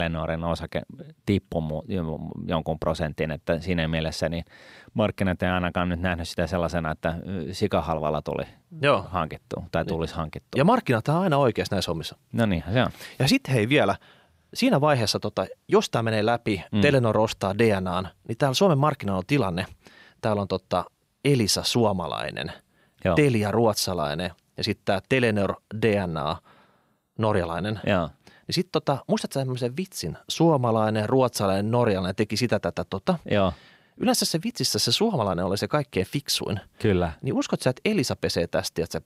osake tippuu jonkun prosentin, että siinä mielessä niin markkinat ei ainakaan nyt nähnyt sitä sellaisena, että sikahalvalla tuli joo. hankittu tai niin. tulisi hankittu. Ja markkinat on aina oikeassa näissä omissa. No niin, joo. Ja sitten hei vielä, siinä vaiheessa, tota, jos tämä menee läpi, mm. Telenor ostaa DNAn, niin täällä Suomen markkina tilanne, täällä on tota Elisa Suomalainen, joo. Telia Ruotsalainen ja sitten tämä Telenor DNA, norjalainen, ja sitten tota, semmoisen vitsin? Suomalainen, ruotsalainen, norjalainen teki sitä tätä tota. Joo. Yleensä se vitsissä se suomalainen oli se kaikkein fiksuin. Kyllä. Niin uskot sä, että Elisa pesee tästä